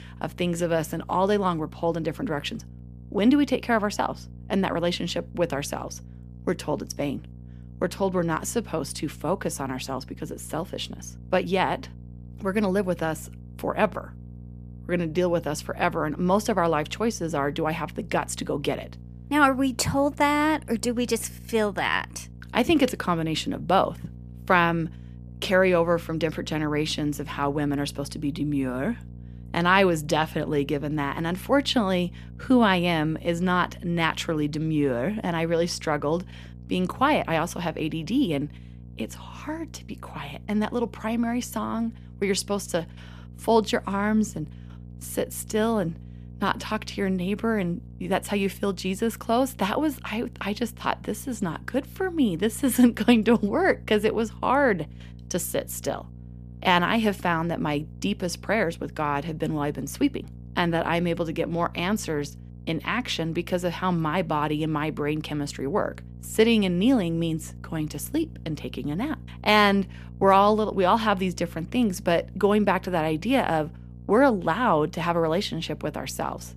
of things of us. And all day long, we're pulled in different directions. When do we take care of ourselves and that relationship with ourselves? We're told it's vain. We're told we're not supposed to focus on ourselves because it's selfishness. But yet, we're going to live with us forever. We're going to deal with us forever. And most of our life choices are do I have the guts to go get it? Now, are we told that or do we just feel that? I think it's a combination of both from carryover from different generations of how women are supposed to be demure. And I was definitely given that. And unfortunately, who I am is not naturally demure. And I really struggled being quiet. I also have ADD and it's hard to be quiet. And that little primary song where you're supposed to fold your arms and sit still and Not talk to your neighbor, and that's how you feel Jesus close. That was I. I just thought this is not good for me. This isn't going to work because it was hard to sit still. And I have found that my deepest prayers with God have been while I've been sweeping, and that I'm able to get more answers in action because of how my body and my brain chemistry work. Sitting and kneeling means going to sleep and taking a nap, and we're all little. We all have these different things. But going back to that idea of. We're allowed to have a relationship with ourselves